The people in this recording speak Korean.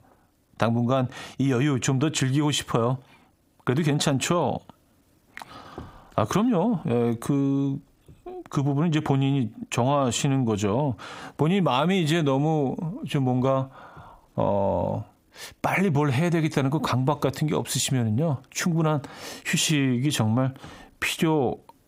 당분간 이 여유 좀더 즐기고 싶어요. 그래도 괜찮죠. 아, 그럼요. 예, 그, 그 부분은 이제 본인이 정하시는 거죠. 본인 마음이 이제 너무 좀 뭔가, 어, 빨리 뭘 해야 되겠다는 그 강박 같은 게 없으시면은요. 충분한 휴식이 정말